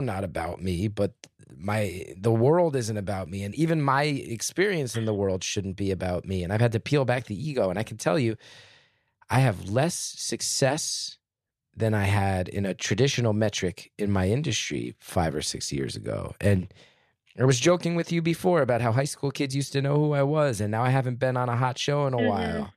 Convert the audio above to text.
not about me, but my the world isn't about me. And even my experience in the world shouldn't be about me. And I've had to peel back the ego. And I can tell you, I have less success than I had in a traditional metric in my industry five or six years ago. And I was joking with you before about how high school kids used to know who I was, and now I haven't been on a hot show in a mm-hmm. while.